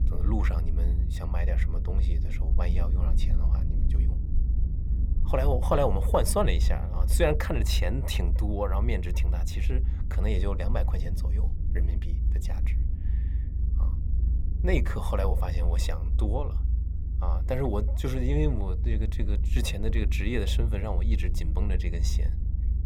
路上，你们想买点什么东西的时候，万一要用上钱的话，你们就用。后来我后来我们换算了一下啊，虽然看着钱挺多，然后面值挺大，其实可能也就两百块钱左右人民币的价值。啊，那一刻后来我发现我想多了啊，但是我就是因为我这个这个之前的这个职业的身份，让我一直紧绷着这根弦